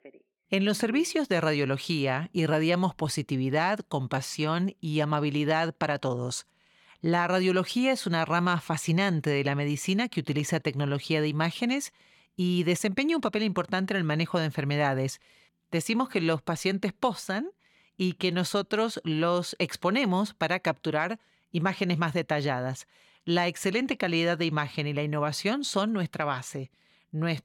En los servicios de radiología irradiamos positividad, compasión y amabilidad para todos. La radiología es una rama fascinante de la medicina que utiliza tecnología de imágenes y desempeña un papel importante en el manejo de enfermedades. Decimos que los pacientes posan y que nosotros los exponemos para capturar imágenes más detalladas. La excelente calidad de imagen y la innovación son nuestra base.